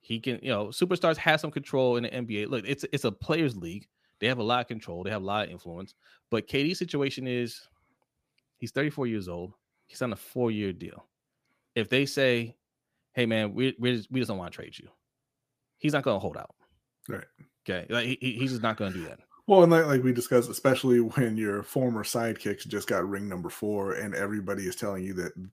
He can, you know, superstars have some control in the NBA. Look, it's it's a players league. They have a lot of control, they have a lot of influence, but KD's situation is he's 34 years old. He's on a 4-year deal. If they say, "Hey man, we we, we just don't want to trade you." He's not going to hold out. All right. Okay, like, he, he's just not going to do that. Well, and like, like we discussed, especially when your former sidekicks just got ring number four and everybody is telling you that